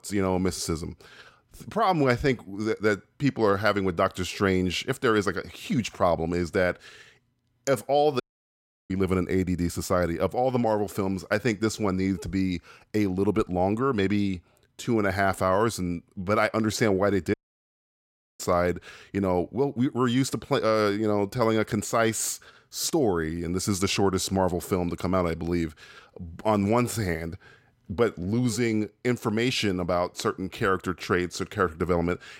you know, mysticism. The problem I think that, that people are having with Doctor Strange, if there is like a huge problem, is that of all the, we live in an ADD society, of all the Marvel films, I think this one needs to be a little bit longer, maybe two and a half hours and but I understand why they didn't side you know well we, we're used to play uh, you know telling a concise story and this is the shortest Marvel film to come out I believe on one hand but losing information about certain character traits or character development